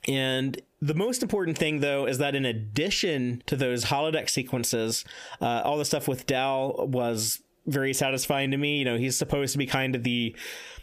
and. The most important thing, though, is that in addition to those holodeck sequences, uh, all the stuff with Dal was very satisfying to me. You know, he's supposed to be kind of the